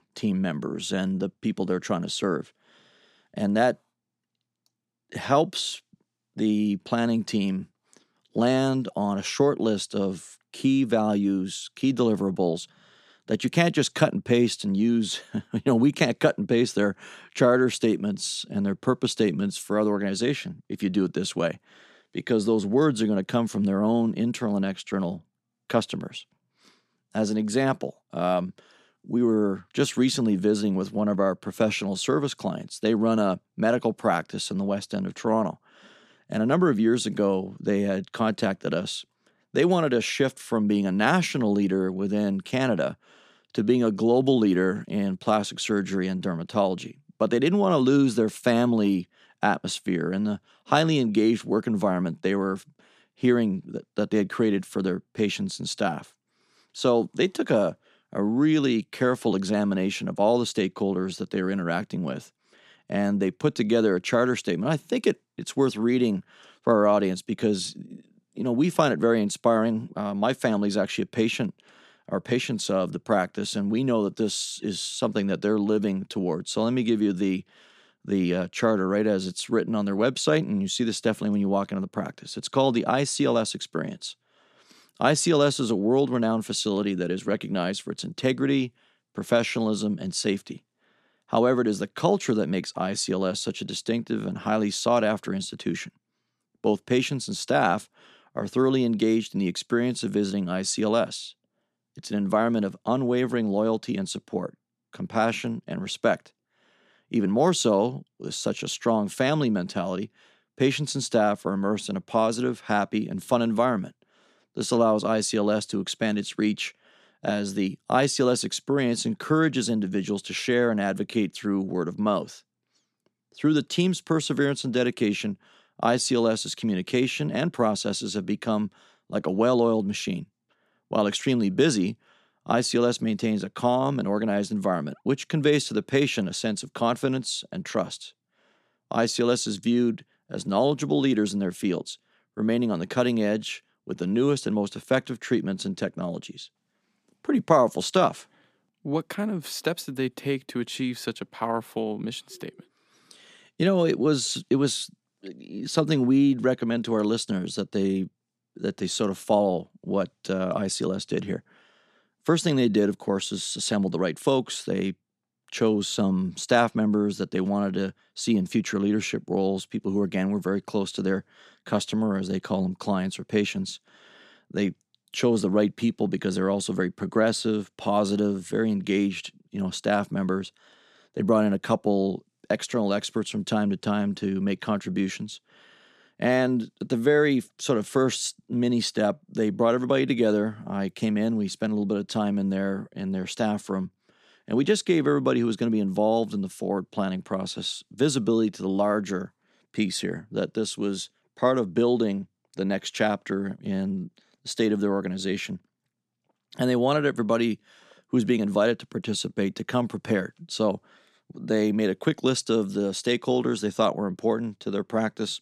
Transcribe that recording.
team members and the people they're trying to serve, and that helps the planning team land on a short list of key values, key deliverables that you can't just cut and paste and use. you know, we can't cut and paste their charter statements and their purpose statements for other organization if you do it this way. Because those words are going to come from their own internal and external customers. As an example, um, we were just recently visiting with one of our professional service clients. They run a medical practice in the West End of Toronto. And a number of years ago, they had contacted us. They wanted to shift from being a national leader within Canada to being a global leader in plastic surgery and dermatology. But they didn't want to lose their family atmosphere and the highly engaged work environment they were hearing that they had created for their patients and staff. So they took a, a really careful examination of all the stakeholders that they were interacting with, and they put together a charter statement. I think it, it's worth reading for our audience because you know we find it very inspiring. Uh, my family is actually a patient. Our patients of the practice, and we know that this is something that they're living towards. So let me give you the, the uh, charter right as it's written on their website, and you see this definitely when you walk into the practice. It's called the ICLS Experience. ICLS is a world renowned facility that is recognized for its integrity, professionalism, and safety. However, it is the culture that makes ICLS such a distinctive and highly sought after institution. Both patients and staff are thoroughly engaged in the experience of visiting ICLS. It's an environment of unwavering loyalty and support, compassion, and respect. Even more so, with such a strong family mentality, patients and staff are immersed in a positive, happy, and fun environment. This allows ICLS to expand its reach as the ICLS experience encourages individuals to share and advocate through word of mouth. Through the team's perseverance and dedication, ICLS's communication and processes have become like a well oiled machine while extremely busy icls maintains a calm and organized environment which conveys to the patient a sense of confidence and trust icls is viewed as knowledgeable leaders in their fields remaining on the cutting edge with the newest and most effective treatments and technologies pretty powerful stuff what kind of steps did they take to achieve such a powerful mission statement you know it was it was something we'd recommend to our listeners that they that they sort of follow what uh, ICLS did here. First thing they did of course is assemble the right folks. They chose some staff members that they wanted to see in future leadership roles people who again were very close to their customer as they call them clients or patients. They chose the right people because they're also very progressive, positive very engaged you know staff members. They brought in a couple external experts from time to time to make contributions and at the very sort of first mini step they brought everybody together i came in we spent a little bit of time in their in their staff room and we just gave everybody who was going to be involved in the forward planning process visibility to the larger piece here that this was part of building the next chapter in the state of their organization and they wanted everybody who was being invited to participate to come prepared so they made a quick list of the stakeholders they thought were important to their practice